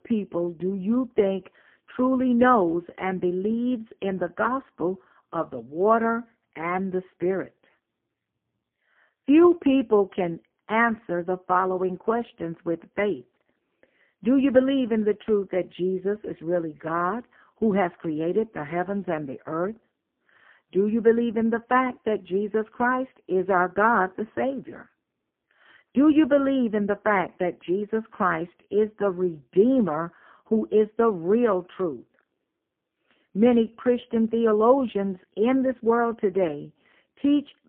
people do you think truly knows and believes in the gospel of the water and the spirit few people can Answer the following questions with faith. Do you believe in the truth that Jesus is really God who has created the heavens and the earth? Do you believe in the fact that Jesus Christ is our God, the Savior? Do you believe in the fact that Jesus Christ is the Redeemer who is the real truth? Many Christian theologians in this world today teach